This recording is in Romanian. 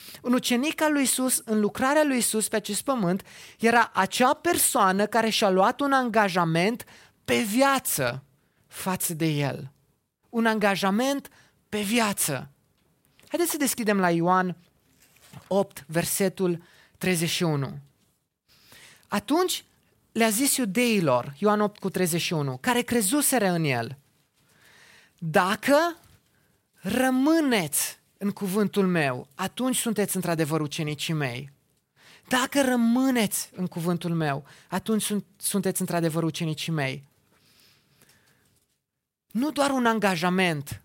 Un ucenic al lui Isus, în lucrarea lui Isus pe acest pământ, era acea persoană care și-a luat un angajament pe viață față de el. Un angajament pe viață. Haideți să deschidem la Ioan 8, versetul 31. Atunci le-a zis iudeilor, Ioan 8 cu 31, care crezuseră în el, dacă rămâneți în cuvântul meu, atunci sunteți într-adevăr ucenicii mei. Dacă rămâneți în cuvântul meu, atunci sun- sunteți într-adevăr ucenicii mei. Nu doar un angajament